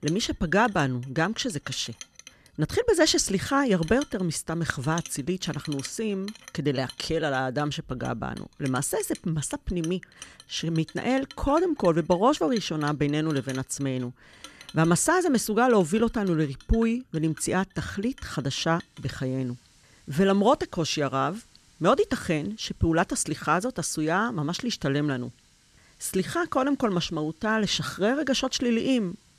למי שפגע בנו, גם כשזה קשה. נתחיל בזה שסליחה היא הרבה יותר מסתם מחווה אצילית שאנחנו עושים כדי להקל על האדם שפגע בנו. למעשה זה מסע פנימי שמתנהל קודם כל ובראש ובראשונה בינינו לבין עצמנו. והמסע הזה מסוגל להוביל אותנו לריפוי ולמציאת תכלית חדשה בחיינו. ולמרות הקושי הרב, מאוד ייתכן שפעולת הסליחה הזאת עשויה ממש להשתלם לנו. סליחה, קודם כל, משמעותה לשחרר רגשות שליליים,